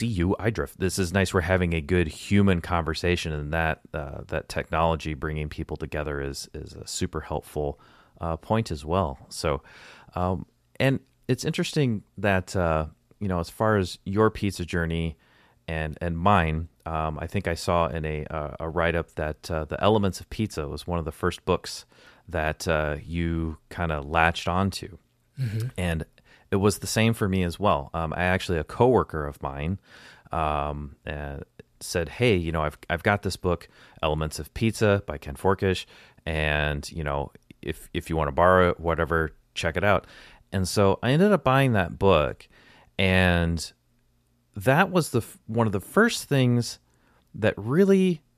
you i drift this is nice we're having a good human conversation and that uh, that technology bringing people together is is a super helpful uh, point as well so um, and it's interesting that uh, you know as far as your pizza journey and and mine um, i think i saw in a, uh, a write-up that uh, the elements of pizza was one of the first books that uh, you kind of latched onto, mm-hmm. and it was the same for me as well. Um, I actually a coworker of mine um, uh, said, "Hey, you know, I've, I've got this book, Elements of Pizza, by Ken Forkish, and you know, if if you want to borrow it, whatever, check it out." And so I ended up buying that book, and that was the f- one of the first things that really